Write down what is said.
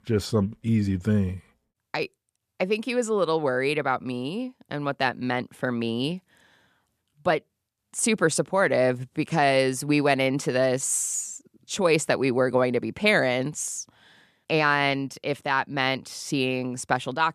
just some easy thing? I, I think he was a little worried about me and what that meant for me. Super supportive because we went into this choice that we were going to be parents. And if that meant seeing special